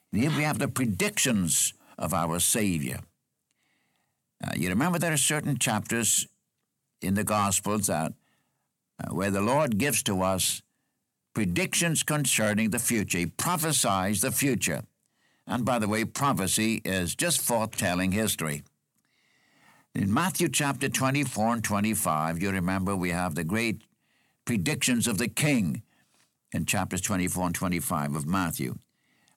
And here we have the predictions of our Savior. Now, you remember there are certain chapters in the Gospels that, uh, where the Lord gives to us predictions concerning the future, He prophesies the future. And by the way, prophecy is just foretelling history. In Matthew chapter 24 and 25, you remember we have the great predictions of the king in chapters 24 and 25 of Matthew.